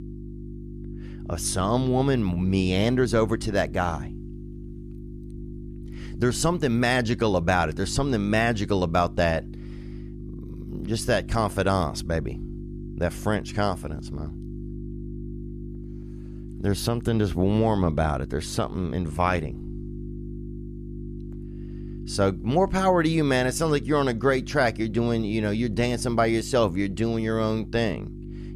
A uh, some woman meanders over to that guy. There's something magical about it. There's something magical about that. Just that confidence, baby. That French confidence, man there's something just warm about it there's something inviting so more power to you man it sounds like you're on a great track you're doing you know you're dancing by yourself you're doing your own thing